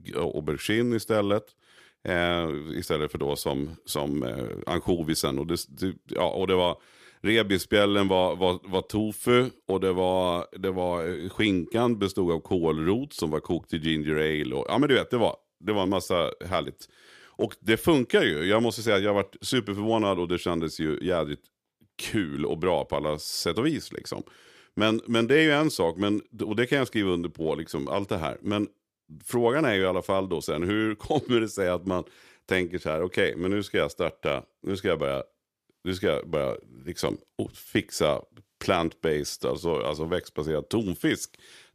aubergine istället. Eh, istället för då som, som eh, anchovisen. Och det, ja, och det var, revbisspjällen var, var, var tofu och det var, det var, skinkan bestod av kolrot som var kokt i ginger ale. Och, ja men du vet, det var, det var en massa härligt. Och det funkar ju. Jag måste säga att jag har varit superförvånad och det kändes ju jädrigt kul och bra på alla sätt och vis liksom. Men, men det är ju en sak, men, och det kan jag skriva under på, liksom, allt det här. Men frågan är ju i alla fall då sen, hur kommer det sig att man tänker så här, okej, okay, men nu ska jag starta, nu ska jag börja, nu ska jag börja liksom fixa plant-based, alltså, alltså växtbaserad tonfisk.